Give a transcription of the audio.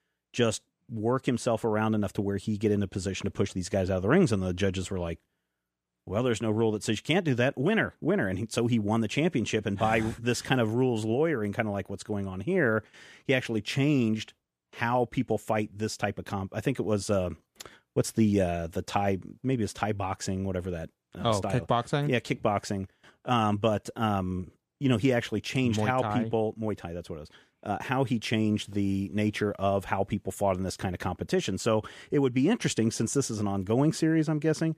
just work himself around enough to where he get in a position to push these guys out of the rings and the judges were like well there's no rule that says you can't do that winner winner and he, so he won the championship and by this kind of rules lawyering kind of like what's going on here he actually changed how people fight this type of comp i think it was uh, what's the uh the tie maybe it's Thai boxing whatever that uh, oh style. kickboxing yeah kickboxing um but um you know he actually changed how people muay thai that's what it was uh, how he changed the nature of how people fought in this kind of competition so it would be interesting since this is an ongoing series i'm guessing